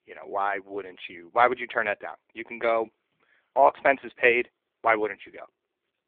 You know, why wouldn't you? Why would you turn that down? You can go. All expenses paid. Why wouldn't you go?